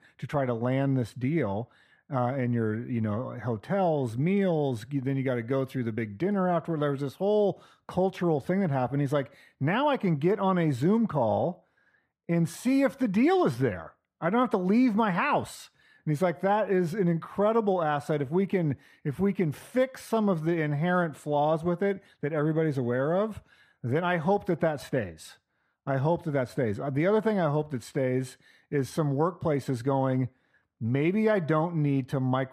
to try to land this deal, uh, and your you know hotels, meals. Then you got to go through the big dinner afterward. There was this whole cultural thing that happened. He's like, now I can get on a Zoom call and see if the deal is there. I don't have to leave my house. And he's like, that is an incredible asset. If we can, if we can fix some of the inherent flaws with it that everybody's aware of, then I hope that that stays. I hope that that stays. The other thing I hope that stays is some workplaces going. Maybe I don't need to